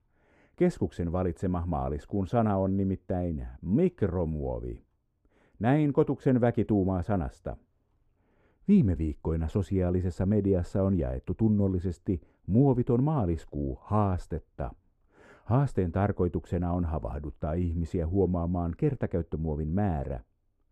Keskuksen valitsema maaliskuun sana on nimittäin mikromuovi. Näin kotuksen väkituumaa sanasta. Viime viikkoina sosiaalisessa mediassa on jaettu tunnollisesti muoviton maaliskuu haastetta. Haasteen tarkoituksena on havahduttaa ihmisiä huomaamaan kertakäyttömuovin määrä.